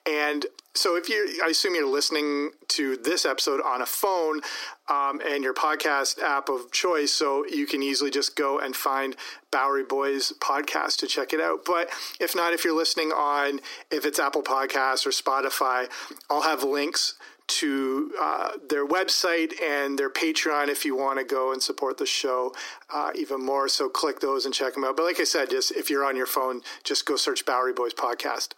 And so, if you're, I assume you're listening to this episode on a phone um, and your podcast app of choice. So, you can easily just go and find. Bowery Boys podcast to check it out, but if not, if you're listening on if it's Apple Podcasts or Spotify, I'll have links to uh, their website and their Patreon if you want to go and support the show uh, even more. So click those and check them out. But like I said, just if you're on your phone, just go search Bowery Boys podcast.